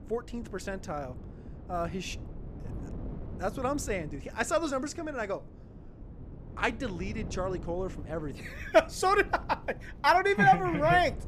14th percentile uh, his, that's what i'm saying dude i saw those numbers come in and i go i deleted charlie kohler from everything so did i i don't even ever ranked